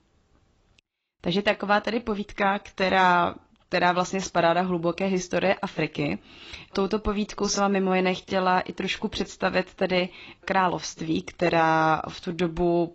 Takže taková tady povídka, která, která vlastně spadá do hluboké historie Afriky. Touto povídku jsem vám mimo jiné chtěla i trošku představit tady království, která v tu dobu,